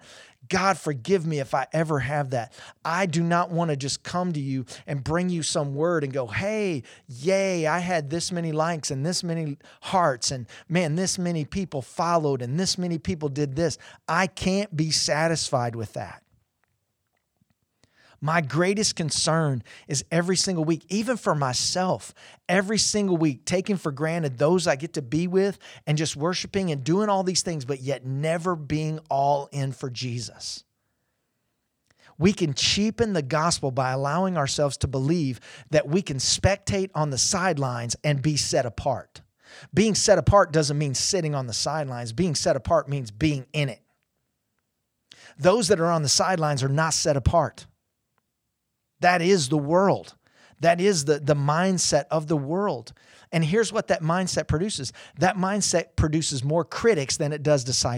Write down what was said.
God forgive me if I ever have that. I do not want to just come to you and bring you some word and go, hey, yay, I had this many likes and this many hearts and, man, this many people followed and this many people did this. I can't be satisfied with that. My greatest concern is every single week, even for myself, every single week, taking for granted those I get to be with and just worshiping and doing all these things, but yet never being all in for Jesus. We can cheapen the gospel by allowing ourselves to believe that we can spectate on the sidelines and be set apart. Being set apart doesn't mean sitting on the sidelines, being set apart means being in it. Those that are on the sidelines are not set apart. That is the world. That is the, the mindset of the world. And here's what that mindset produces that mindset produces more critics than it does